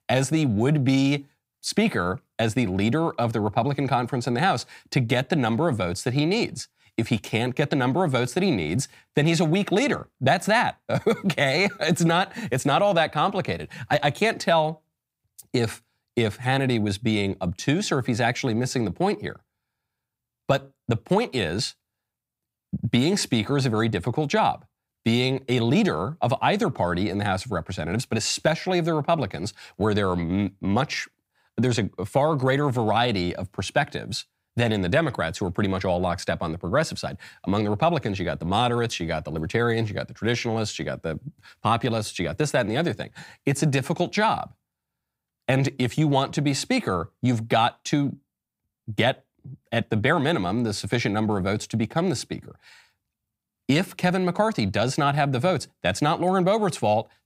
as the would-be speaker as the leader of the republican conference in the house to get the number of votes that he needs if he can't get the number of votes that he needs then he's a weak leader that's that okay it's not it's not all that complicated i, I can't tell if if hannity was being obtuse or if he's actually missing the point here but the point is being speaker is a very difficult job. Being a leader of either party in the House of Representatives, but especially of the Republicans, where there are m- much, there's a far greater variety of perspectives than in the Democrats, who are pretty much all lockstep on the progressive side. Among the Republicans, you got the moderates, you got the libertarians, you got the traditionalists, you got the populists, you got this, that, and the other thing. It's a difficult job. And if you want to be speaker, you've got to get at the bare minimum, the sufficient number of votes to become the speaker. If Kevin McCarthy does not have the votes, that's not Lauren Boebert's fault,